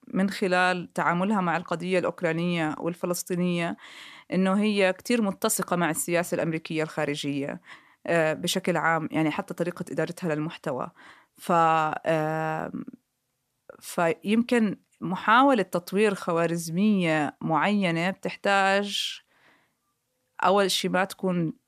من خلال تعاملها مع القضيه الاوكرانيه والفلسطينيه انه هي كثير متسقه مع السياسه الامريكيه الخارجيه آه بشكل عام يعني حتى طريقه ادارتها للمحتوى ف آه فيمكن محاولة تطوير خوارزمية معينة بتحتاج أول شيء ما تكون